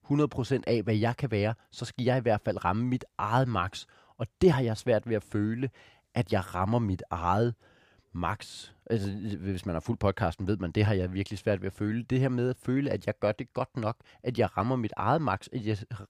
100% af, hvad jeg kan være, så skal jeg i hvert fald ramme mit eget max. Og det har jeg svært ved at føle, at jeg rammer mit eget max. Altså, hvis man har fuldt podcasten, ved man, det har jeg virkelig svært ved at føle. Det her med at føle, at jeg gør det godt nok, at jeg rammer mit eget max, at jeg